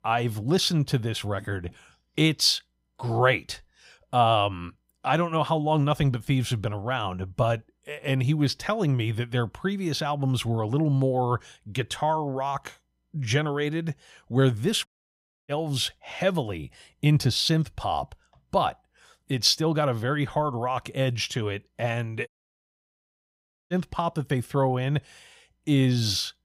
I've listened to this record, it's great. Um I don't know how long Nothing But Thieves have been around, but and he was telling me that their previous albums were a little more guitar rock generated, where this delves heavily into synth pop, but it's still got a very hard rock edge to it, and um, synth pop that they throw in is uh,